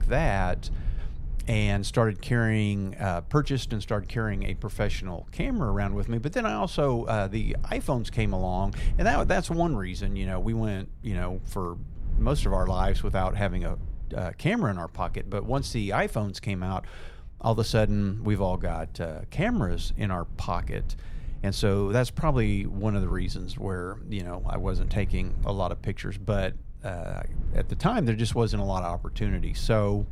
that. And started carrying, uh, purchased and started carrying a professional camera around with me. But then I also, uh, the iPhones came along. And that, that's one reason, you know, we went, you know, for most of our lives without having a uh, camera in our pocket. But once the iPhones came out, all of a sudden we've all got uh, cameras in our pocket. And so that's probably one of the reasons where, you know, I wasn't taking a lot of pictures. But uh, at the time, there just wasn't a lot of opportunity. So,